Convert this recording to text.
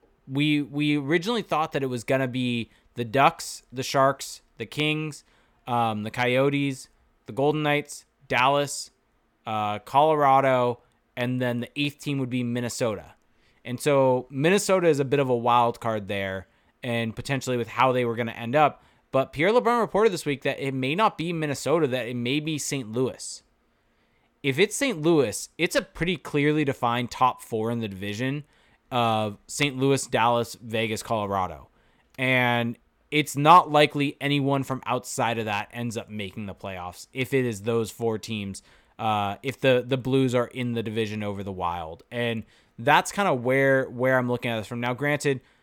we we originally thought that it was going to be the Ducks, the Sharks, the Kings, um, the Coyotes, the Golden Knights, Dallas, uh, Colorado, and then the eighth team would be Minnesota. And so Minnesota is a bit of a wild card there, and potentially with how they were going to end up. But Pierre LeBrun reported this week that it may not be Minnesota; that it may be St. Louis. If it's St. Louis, it's a pretty clearly defined top four in the division of St. Louis, Dallas, Vegas, Colorado. And it's not likely anyone from outside of that ends up making the playoffs if it is those four teams. Uh, if the, the blues are in the division over the wild. And that's kind of where, where I'm looking at this from. Now granted,